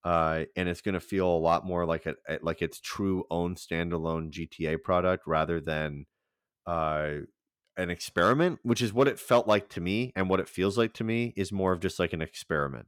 uh, and it's going to feel a lot more like a like its true own standalone GTA product rather than. Uh, an experiment which is what it felt like to me and what it feels like to me is more of just like an